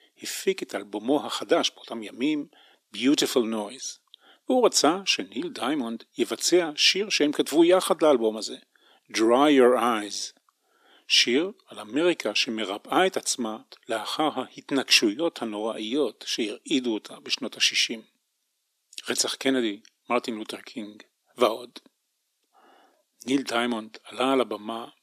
הפיק את אלבומו החדש באותם ימים, Beautiful Noise. והוא רצה שניל דיימונד יבצע שיר שהם כתבו יחד לאלבום הזה, Dry Your Eyes. שיר על אמריקה שמרפאה את עצמה לאחר ההתנגשויות הנוראיות שהרעידו אותה בשנות ה-60. רצח קנדי, מרטין לותר קינג ועוד. ניל דיימונד עלה על הבמה